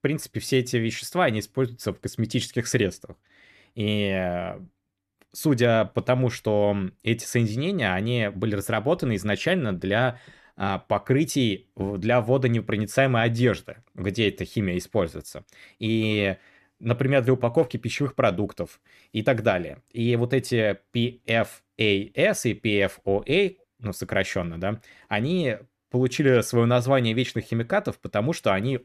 принципе, все эти вещества, они используются в косметических средствах. И судя по тому, что эти соединения, они были разработаны изначально для покрытий, для водонепроницаемой одежды, где эта химия используется. И например, для упаковки пищевых продуктов и так далее. И вот эти PFAS и PFOA, ну, сокращенно, да, они получили свое название вечных химикатов, потому что они